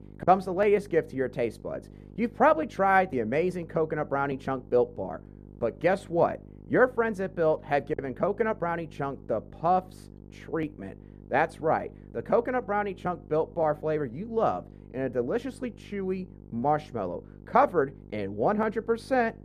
comes the latest gift to your taste buds. You've probably tried the amazing Coconut Brownie Chunk Built Bar, but guess what? Your friends at Built have given Coconut Brownie Chunk the Puffs treatment. That's right, the Coconut Brownie Chunk Built Bar flavor you love in a deliciously chewy, Marshmallow covered in